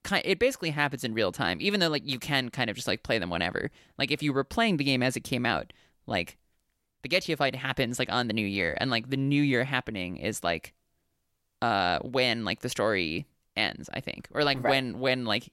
ki- it basically happens in real time even though like you can kind of just like play them whenever like if you were playing the game as it came out like the get fight happens like on the new year and like the new year happening is like uh when like the story ends i think or like right. when when like